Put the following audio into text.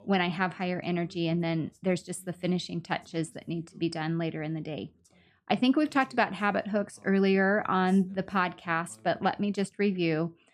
when I have higher energy. And then there's just the finishing touches that need to be done later in the day. I think we've talked about habit hooks earlier on the podcast, but let me just review.